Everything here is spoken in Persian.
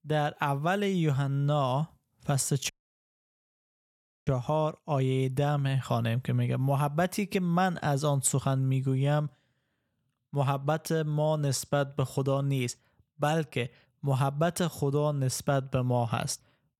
در اول یوحنا فصل چهار آیه ده میخوانم که میگه محبتی که من از آن سخن میگویم محبت ما نسبت به خدا نیست بلکه محبت خدا نسبت به ما هست